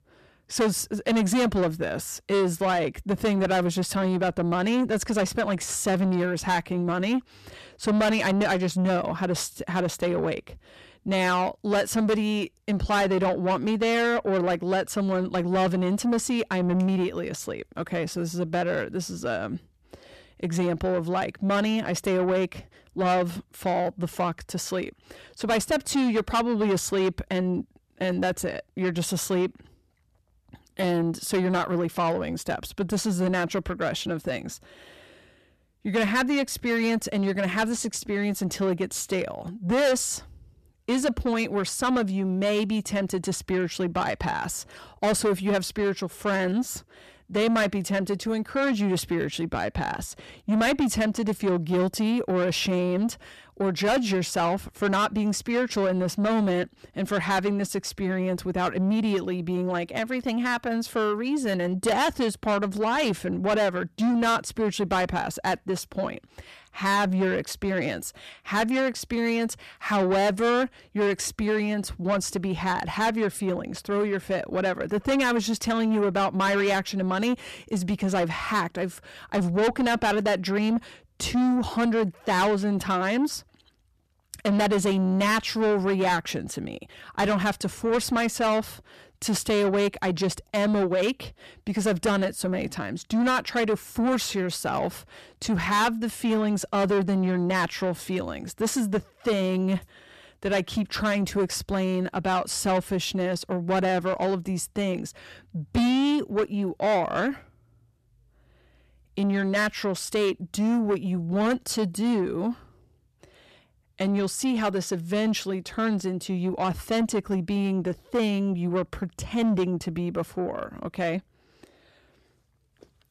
so an example of this is like the thing that I was just telling you about the money. That's cuz I spent like 7 years hacking money. So money, I know I just know how to st- how to stay awake. Now, let somebody imply they don't want me there or like let someone like love and intimacy, I'm immediately asleep. Okay? So this is a better this is a example of like money, I stay awake, love fall the fuck to sleep. So by step 2, you're probably asleep and and that's it. You're just asleep. And so, you're not really following steps, but this is the natural progression of things. You're gonna have the experience, and you're gonna have this experience until it gets stale. This is a point where some of you may be tempted to spiritually bypass. Also, if you have spiritual friends, they might be tempted to encourage you to spiritually bypass. You might be tempted to feel guilty or ashamed or judge yourself for not being spiritual in this moment and for having this experience without immediately being like everything happens for a reason and death is part of life and whatever do not spiritually bypass at this point have your experience have your experience however your experience wants to be had have your feelings throw your fit whatever the thing i was just telling you about my reaction to money is because i've hacked i've i've woken up out of that dream 200,000 times and that is a natural reaction to me. I don't have to force myself to stay awake. I just am awake because I've done it so many times. Do not try to force yourself to have the feelings other than your natural feelings. This is the thing that I keep trying to explain about selfishness or whatever, all of these things. Be what you are in your natural state, do what you want to do. And you'll see how this eventually turns into you authentically being the thing you were pretending to be before. Okay.